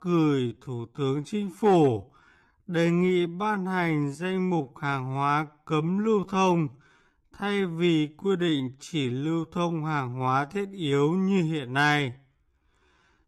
gửi Thủ tướng Chính phủ đề nghị ban hành danh mục hàng hóa cấm lưu thông thay vì quy định chỉ lưu thông hàng hóa thiết yếu như hiện nay.